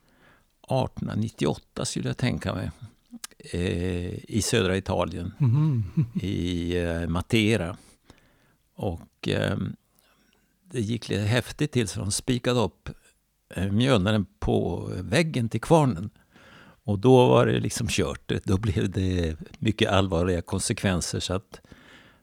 skulle jag tänka mig. I södra Italien. Mm-hmm. I Matera. Och eh, det gick lite häftigt tills de spikade upp mjölnaren på väggen till kvarnen. Och då var det liksom kört. Då blev det mycket allvarliga konsekvenser. Så att